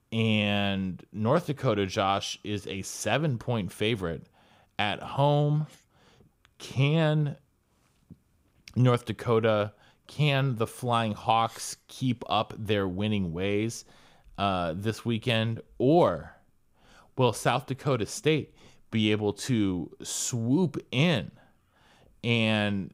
And North Dakota Josh is a seven point favorite. At home, can North Dakota, can the Flying Hawks keep up their winning ways uh, this weekend, or will South Dakota State be able to swoop in and